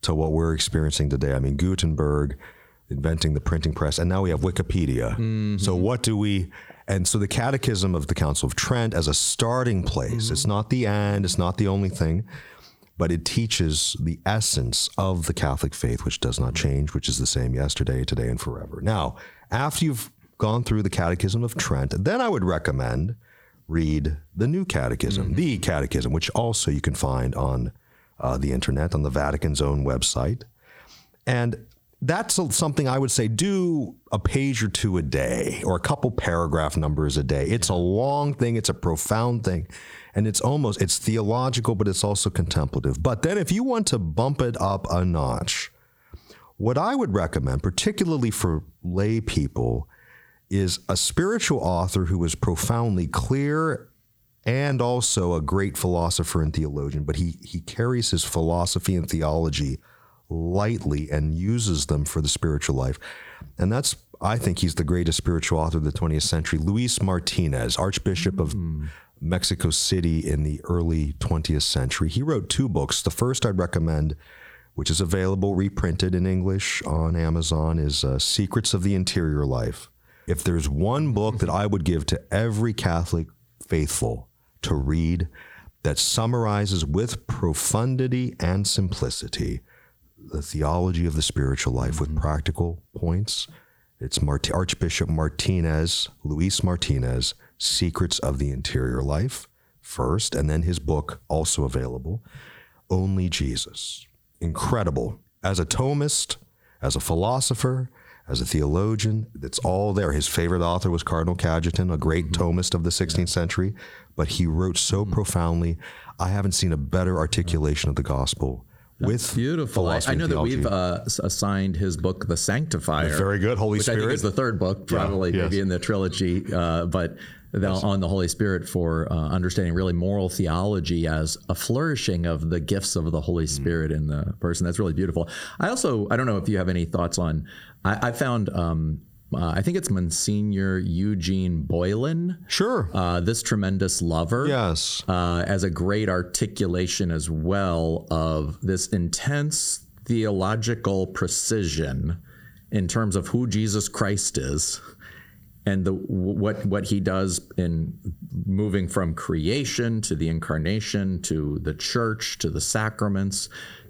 to what we're experiencing today i mean gutenberg inventing the printing press and now we have wikipedia mm-hmm. so what do we and so the catechism of the council of trent as a starting place mm-hmm. it's not the end it's not the only thing but it teaches the essence of the catholic faith which does not change which is the same yesterday today and forever now after you've gone through the catechism of trent then i would recommend read the new catechism, mm-hmm. the catechism, which also you can find on uh, the internet, on the vatican's own website. and that's a, something i would say do a page or two a day or a couple paragraph numbers a day. it's a long thing. it's a profound thing. and it's almost, it's theological, but it's also contemplative. but then if you want to bump it up a notch, what i would recommend particularly for lay people is a spiritual author who is profoundly clear, and also a great philosopher and theologian, but he, he carries his philosophy and theology lightly and uses them for the spiritual life. And that's, I think he's the greatest spiritual author of the 20th century. Luis Martinez, Archbishop mm. of Mexico City in the early 20th century. He wrote two books. The first I'd recommend, which is available, reprinted in English on Amazon, is uh, Secrets of the Interior Life. If there's one book that I would give to every Catholic faithful, to read that summarizes with profundity and simplicity the theology of the spiritual life mm-hmm. with practical points. It's Marti- Archbishop Martinez, Luis Martinez, Secrets of the Interior Life, first, and then his book, also available Only Jesus. Incredible. As a Thomist, as a philosopher, as a theologian, it's all there. His favorite author was Cardinal Cajetan, a great mm-hmm. Thomist of the 16th yeah. century. But he wrote so mm. profoundly; I haven't seen a better articulation of the gospel That's with Beautiful. Philosophy I, I know and that we've uh, assigned his book, "The Sanctifier." The very good, Holy which Spirit. Which is the third book, probably yeah, yes. maybe in the trilogy, uh, but yes. on the Holy Spirit for uh, understanding really moral theology as a flourishing of the gifts of the Holy Spirit mm. in the person. That's really beautiful. I also, I don't know if you have any thoughts on. I, I found. Um, uh, I think it's Monsignor Eugene Boylan. Sure, uh, this tremendous lover. Yes, uh, as a great articulation as well of this intense theological precision in terms of who Jesus Christ is, and the what what he does in moving from creation to the incarnation to the church to the sacraments